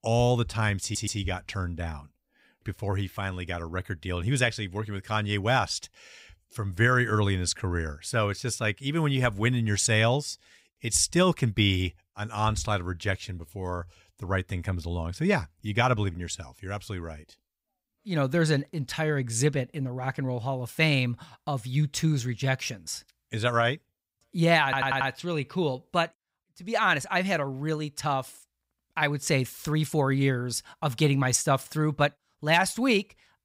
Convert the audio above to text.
all the times he got turned down before he finally got a record deal and he was actually working with kanye west from very early in his career so it's just like even when you have win in your sales it still can be an onslaught of rejection before the right thing comes along so yeah you got to believe in yourself you're absolutely right you know, there's an entire exhibit in the Rock and Roll Hall of Fame of U2's rejections. Is that right? Yeah, it's really cool. But to be honest, I've had a really tough, I would say, three, four years of getting my stuff through. But last week,